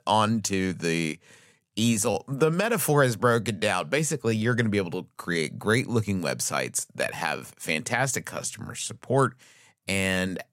onto the easel. The metaphor is broken down. Basically, you're going to be able to create great looking websites that have fantastic customer support. And